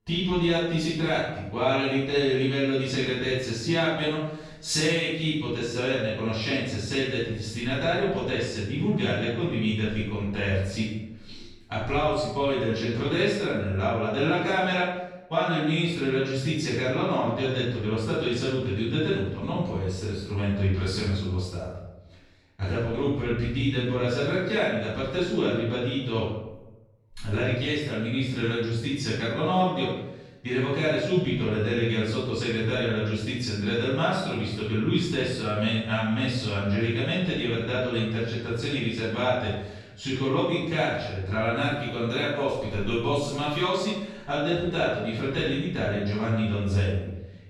tipo di atti si tratti, quale livello di segretezze si abbiano, se chi potesse averne conoscenze e se il detestinatario potesse divulgarle e condividerli con terzi. Applausi poi del centrodestra nell'Aula della Camera, quando il ministro della Giustizia Carlo Nordio ha detto che lo stato di salute di un detenuto non può essere strumento di pressione sullo Stato. A capogruppo del PD Deborah Serracchiani, da parte sua, ha ribadito la richiesta al Ministro della Giustizia Carlo Nordio di revocare subito le deleghe al sottosegretario alla Giustizia Andrea Del Mastro, visto che lui stesso ha ammesso angelicamente di aver dato le intercettazioni riservate sui colloqui in carcere tra l'anarchico Andrea Cospito e due boss mafiosi al deputato di Fratelli d'Italia Giovanni Donzelli.